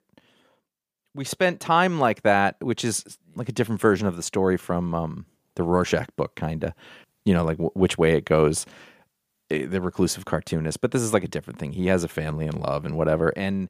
we spent time like that, which is like a different version of the story from um, the Rorschach book, kinda. You know, like w- which way it goes, the reclusive cartoonist. But this is like a different thing. He has a family and love and whatever. And